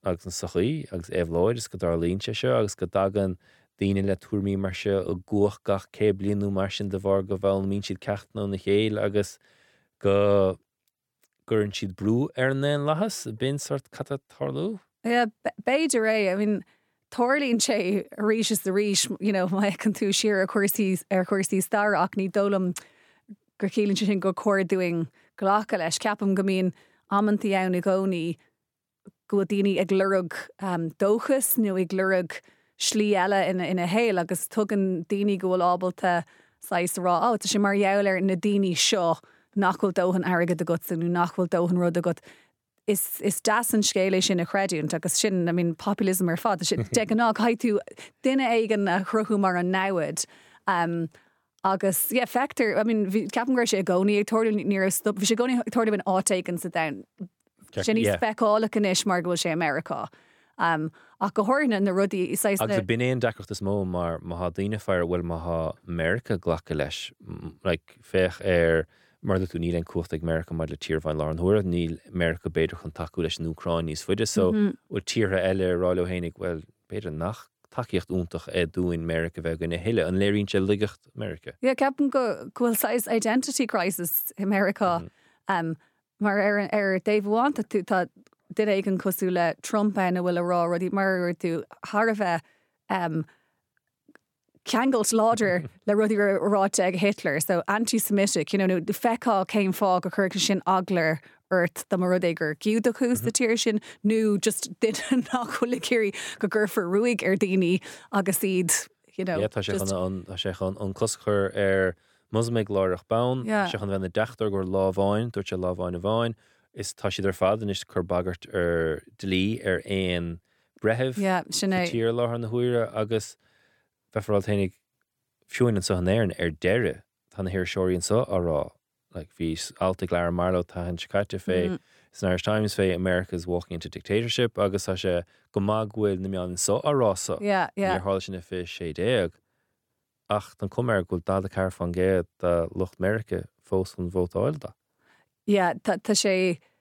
ags the and Lahas, bin sort Yeah, uh, Bejare, b- be I mean, Torlin Che is the Reish, you know, my Kantushir, of course, he's, of course, he's star, Dolum. Griechenlandingo cor doeing glaicalish capem gamin aman thea unigoni guadini eglurug um, dochas new eglurug shliella in in a hailag as tugging dini goal abut a raw oh it's a shemaryowler in a show dohan arrogant the guts and knockwell dohan road the gut is is dasin schailish in a credion takas I mean populism or father take a knock high to dina eigen crohumaran nowed um. August yeah, factor. I mean, Captain Gracia Goniya toured nearest. Si if you go near, he toured with an auto and sit down. Chark, si yeah. She needs back all the connection. Margaret will America. Um, I go home and the road. He says. Agat binein dakruthas mo mar mahadina fire well maha America glaikalesh like fech air. Mar the tu niend kuthig America mar the tirvan lauren hura ni America beder kontakulesh nu crone is fidget so. With tirha eler roilohenig well beder nach do in America a hila, America. Yeah, gul, gul size identity crisis in America. Mm-hmm. Um, my the er, they er wanted to the They the Earth, the Morodai Girk, you the who's the Tirsian knew just did not call a for Ruig Erdini Agasied. You know, yeah. Tashéchán, just... tashéchán, un klusker er mazmeg lairach bawn. Yeah. Tashéchán vande dachtargur la voin, dorchá la voin a voin. Is tashi fad er er yeah, náy... an is er dli er ein brehiv. Yeah. Tirsia lair an húir agus vefraltanig fúinn and sahneir an er dairi thánaír shori and ar a. Like the alte right and Marlowe, and Chikatjev, mm-hmm. it's Times. Fe America is walking into dictatorship. Agus sashe gumagul namiyan sa araso. Yeah, yeah. she deog. Ach, don ko merikul dada kaya fangge at loht merike vol sun vol taolda. Yeah, that